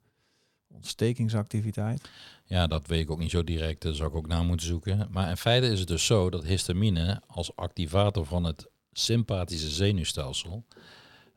ontstekingsactiviteit. Ja, dat weet ik ook niet zo direct, daar zou ik ook naar moeten zoeken. Maar in feite is het dus zo dat histamine als activator van het sympathische zenuwstelsel,